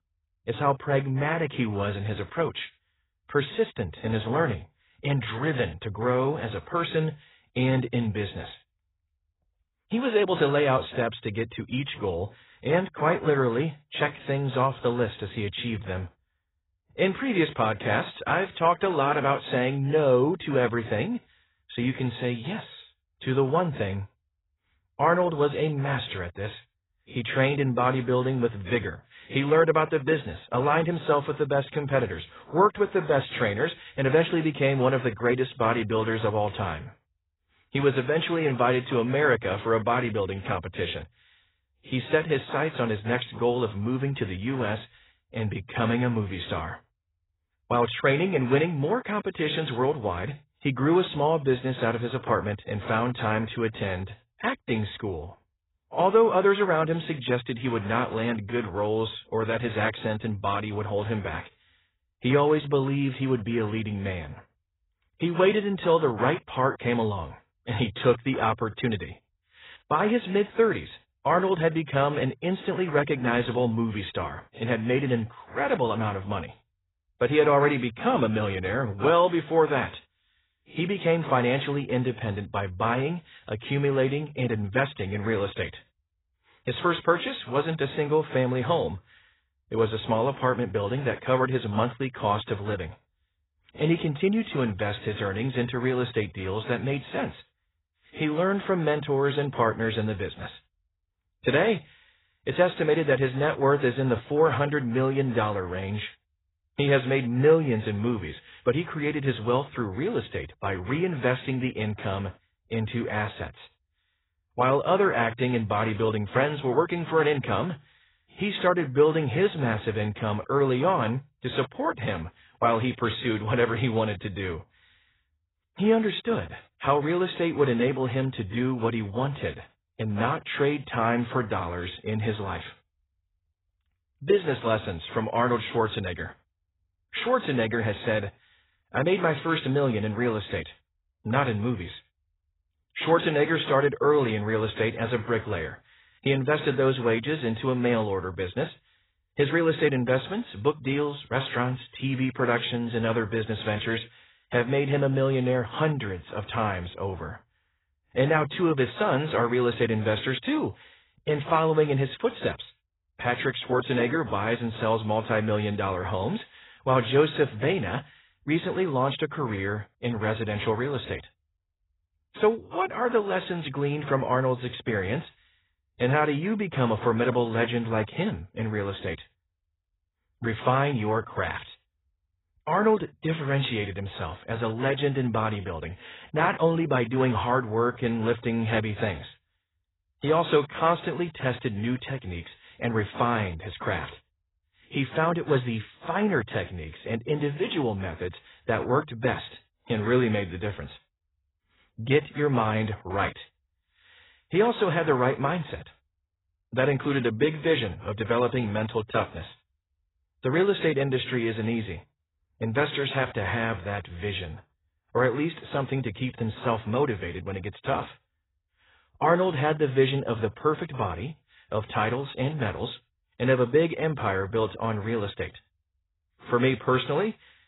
is how pragmatic he was in his approach, persistent in his learning, and driven to grow as a person and in business. He was able to lay out steps to get to each goal and, quite literally, check things off the list as he achieved them. In previous podcasts, I've talked a lot about saying no to everything so you can say yes to the one thing. Arnold was a master at this. He trained in bodybuilding with vigor. He learned about the business, aligned himself with the best competitors, worked with the best trainers, and eventually became one of the greatest bodybuilders of all time. He was eventually invited to America for a bodybuilding competition. He set his sights on his next goal of moving to the U.S. And becoming a movie star. While training and winning more competitions worldwide, he grew a small business out of his apartment and found time to attend acting school. Although others around him suggested he would not land good roles or that his accent and body would hold him back, he always believed he would be a leading man. He waited until the right part came along, and he took the opportunity. By his mid thirties, Arnold had become an instantly recognizable movie star and had made an incredible amount of money. But he had already become a millionaire well before that. He became financially independent by buying, accumulating, and investing in real estate. His first purchase wasn't a single family home. It was a small apartment building that covered his monthly cost of living. And he continued to invest his earnings into real estate deals that made sense. He learned from mentors and partners in the business. Today, it's estimated that his net worth is in the $400 million range. He has made millions in movies, but he created his wealth through real estate by reinvesting the income into assets. While other acting and bodybuilding friends were working for an income, he started building his massive income early on to support him while he pursued whatever he wanted to do. He understood how real estate would enable him to do what he wanted and not trade time for dollars in his life business lessons from arnold schwarzenegger schwarzenegger has said i made my first million in real estate not in movies schwarzenegger started early in real estate as a bricklayer he invested those wages into a mail order business his real estate investments book deals restaurants tv productions and other business ventures have made him a millionaire hundreds of times over and now, two of his sons are real estate investors too. And following in his footsteps, Patrick Schwarzenegger buys and sells multi million dollar homes, while Joseph Baina recently launched a career in residential real estate. So, what are the lessons gleaned from Arnold's experience? And how do you become a formidable legend like him in real estate? Refine your craft. Arnold differentiated himself as a legend in bodybuilding, not only by doing hard work and lifting heavy things. He also constantly tested new techniques and refined his craft. He found it was the finer techniques and individual methods that worked best and really made the difference. Get your mind right. He also had the right mindset. That included a big vision of developing mental toughness. The real estate industry isn't easy. Investors have to have that vision, or at least something to keep them self-motivated when it gets tough. Arnold had the vision of the perfect body, of titles and medals, and of a big empire built on real estate. For me personally,